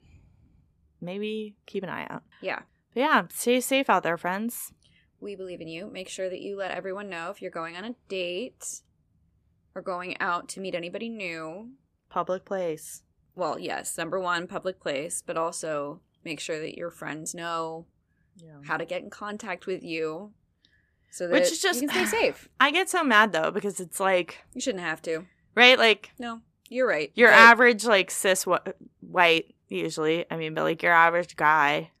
Maybe keep an eye out. Yeah, but yeah. Stay safe out there, friends. We believe in you. Make sure that you let everyone know if you're going on a date or going out to meet anybody new. Public place. Well, yes. Number one, public place. But also make sure that your friends know yeah. how to get in contact with you. So Which that is just, you can stay safe. I get so mad though because it's like you shouldn't have to, right? Like, no, you're right. Your right. average like cis what? White, usually. I mean, but like your average guy